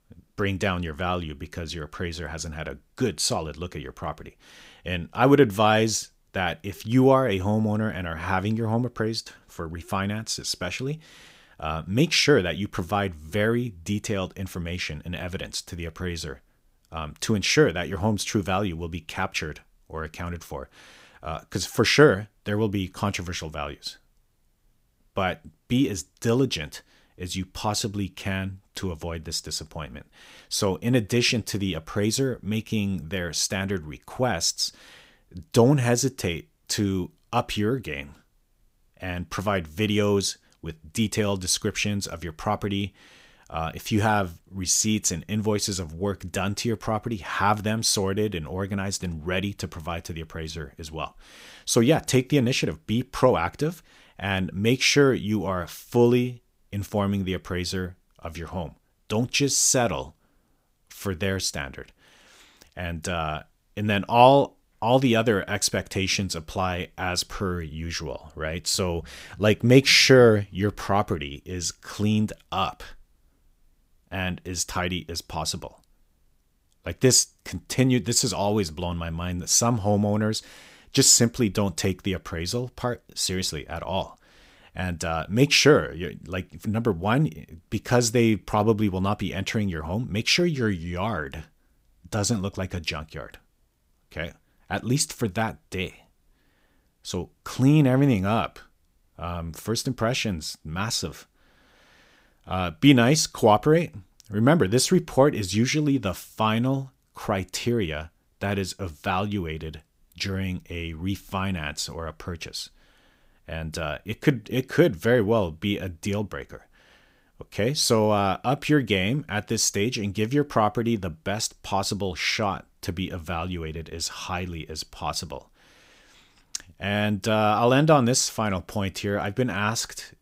Bring down your value because your appraiser hasn't had a good solid look at your property. And I would advise that if you are a homeowner and are having your home appraised for refinance, especially, uh, make sure that you provide very detailed information and evidence to the appraiser um, to ensure that your home's true value will be captured or accounted for. Because uh, for sure, there will be controversial values, but be as diligent as you possibly can. To avoid this disappointment, so in addition to the appraiser making their standard requests, don't hesitate to up your game and provide videos with detailed descriptions of your property. Uh, if you have receipts and invoices of work done to your property, have them sorted and organized and ready to provide to the appraiser as well. So, yeah, take the initiative, be proactive, and make sure you are fully informing the appraiser. Of your home don't just settle for their standard and uh and then all all the other expectations apply as per usual right so like make sure your property is cleaned up and as tidy as possible like this continued this has always blown my mind that some homeowners just simply don't take the appraisal part seriously at all and uh, make sure you like number one because they probably will not be entering your home make sure your yard doesn't look like a junkyard okay at least for that day so clean everything up um, first impressions massive uh, be nice cooperate remember this report is usually the final criteria that is evaluated during a refinance or a purchase and uh, it could it could very well be a deal breaker. Okay, so uh, up your game at this stage and give your property the best possible shot to be evaluated as highly as possible. And uh, I'll end on this final point here. I've been asked